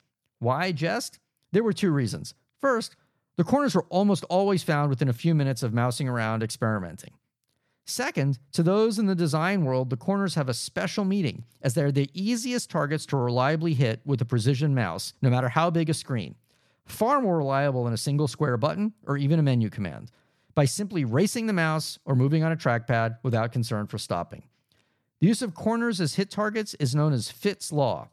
Why jest? There were two reasons. First, the corners were almost always found within a few minutes of mousing around experimenting. Second, to those in the design world, the corners have a special meaning as they are the easiest targets to reliably hit with a precision mouse, no matter how big a screen. Far more reliable than a single square button or even a menu command by simply racing the mouse or moving on a trackpad without concern for stopping. The use of corners as hit targets is known as Fitts' law,